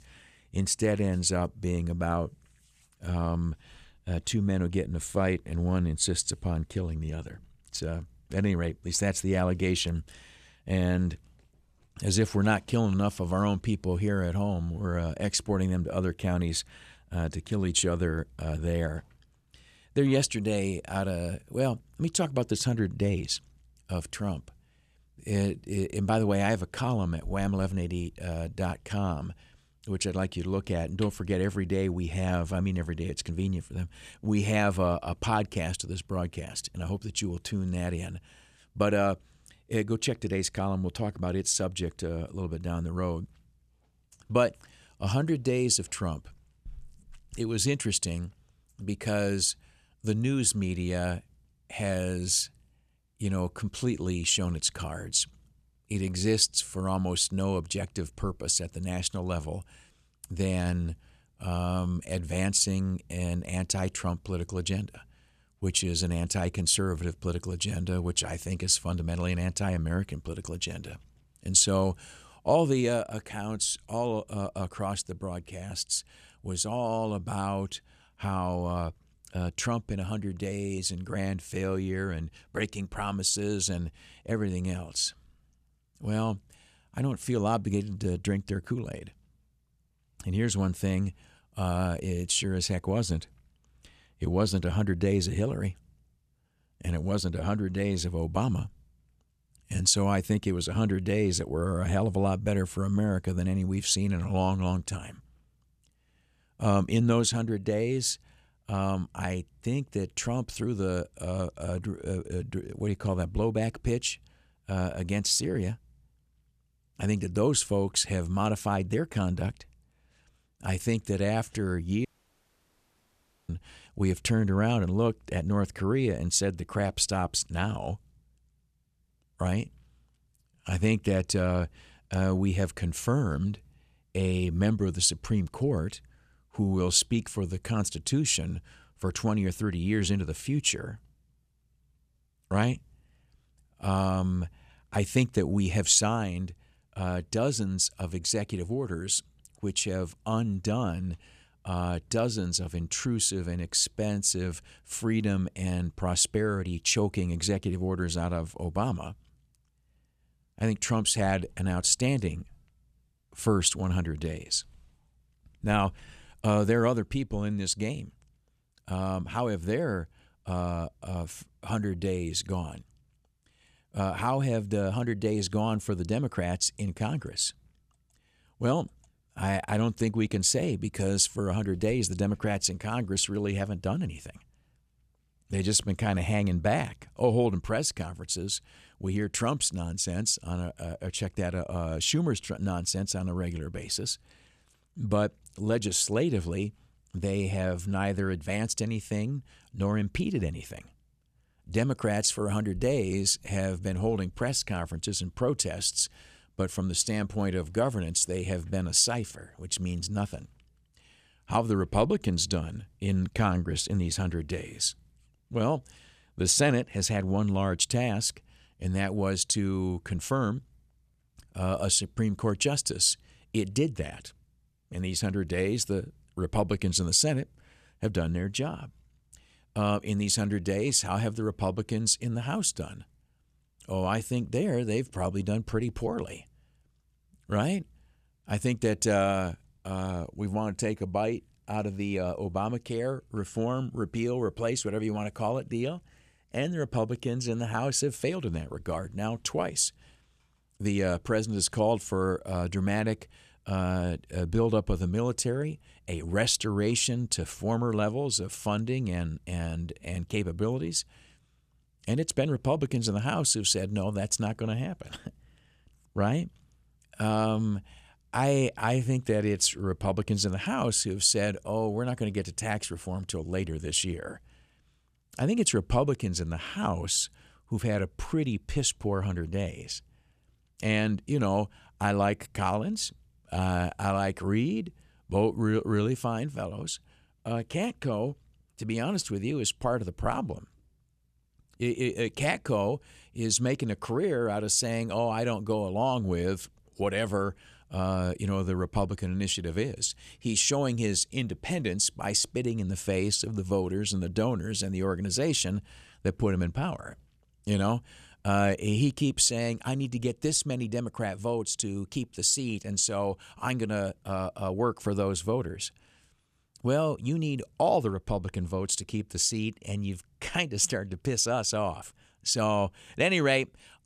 instead ends up being about um, uh, two men who get in a fight and one insists upon killing the other. So, at any rate, at least that's the allegation. And as if we're not killing enough of our own people here at home, we're uh, exporting them to other counties. Uh, to kill each other uh, there. there yesterday out of, well, let me talk about this hundred days of trump. It, it, and by the way, i have a column at wham1180.com, uh, which i'd like you to look at. and don't forget every day we have, i mean, every day it's convenient for them. we have a, a podcast of this broadcast, and i hope that you will tune that in. but uh, it, go check today's column. we'll talk about its subject uh, a little bit down the road. but 100 days of trump. It was interesting because the news media has, you know, completely shown its cards. It exists for almost no objective purpose at the national level than um, advancing an anti-Trump political agenda, which is an anti-conservative political agenda, which I think is fundamentally an anti-American political agenda, and so all the uh, accounts all uh, across the broadcasts was all about how uh, uh, trump in a hundred days and grand failure and breaking promises and everything else. well i don't feel obligated to drink their kool-aid and here's one thing uh, it sure as heck wasn't it wasn't a hundred days of hillary and it wasn't a hundred days of obama and so i think it was 100 days that were a hell of a lot better for america than any we've seen in a long, long time. Um, in those 100 days, um, i think that trump threw the, uh, uh, uh, what do you call that blowback pitch uh, against syria. i think that those folks have modified their conduct. i think that after years pacification, we have turned around and looked at north korea and said the crap stops now right. i think that uh, uh, we have confirmed a member of the supreme court who will speak for the constitution for 20 or 30 years into the future. right. Um, i think that we have signed uh, dozens of executive orders which have undone uh, dozens of intrusive and expensive freedom and prosperity choking executive orders out of obama. I think Trump's had an outstanding first 100 days. Now, uh, there are other people in this game. Um, how have their uh, uh, 100 days gone? Uh, how have the 100 days gone for the Democrats in Congress? Well, I, I don't think we can say because for 100 days, the Democrats in Congress really haven't done anything. They've just been kind of hanging back, oh, holding press conferences. We hear Trump's nonsense on a uh, check that uh, uh, Schumer's tr- nonsense on a regular basis, but legislatively, they have neither advanced anything nor impeded anything. Democrats for a hundred days have been holding press conferences and protests, but from the standpoint of governance, they have been a cipher, which means nothing. How have the Republicans done in Congress in these hundred days? Well, the Senate has had one large task, and that was to confirm uh, a Supreme Court justice. It did that. In these hundred days, the Republicans in the Senate have done their job. Uh, in these hundred days, how have the Republicans in the House done? Oh, I think there they've probably done pretty poorly, right? I think that uh, uh, we want to take a bite. Out of the uh, Obamacare reform, repeal, replace, whatever you want to call it, deal, and the Republicans in the House have failed in that regard. Now, twice, the uh, President has called for a dramatic uh, buildup of the military, a restoration to former levels of funding and and and capabilities, and it's been Republicans in the House who've said, "No, that's not going to happen." right. Um, I, I think that it's Republicans in the House who've said, oh, we're not going to get to tax reform till later this year. I think it's Republicans in the House who've had a pretty piss poor 100 days. And, you know, I like Collins. Uh, I like Reed, both re- really fine fellows. Uh, Catco, to be honest with you, is part of the problem. It, it, Catco is making a career out of saying, oh, I don't go along with whatever uh, you know the Republican initiative is. he's showing his independence by spitting in the face of the voters and the donors and the organization that put him in power. you know uh, he keeps saying I need to get this many Democrat votes to keep the seat and so I'm gonna uh, uh, work for those voters. Well, you need all the Republican votes to keep the seat and you've kind of started to piss us off So at any rate,